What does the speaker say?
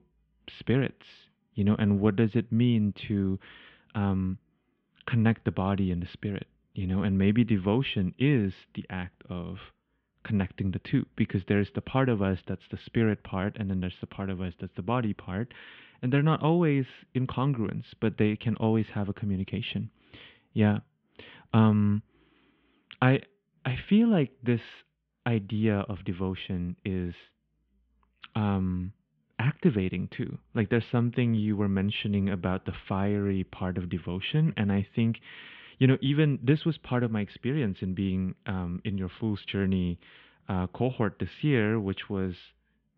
spirits, you know, and what does it mean to, um, connect the body and the spirit, you know, and maybe devotion is the act of connecting the two because there is the part of us that's the spirit part and then there's the part of us that's the body part. And they're not always in congruence, but they can always have a communication. Yeah. Um, I, I feel like this idea of devotion is, um, activating too. Like there's something you were mentioning about the fiery part of devotion. And I think, you know, even this was part of my experience in being, um, in your fool's journey, uh, cohort this year, which was,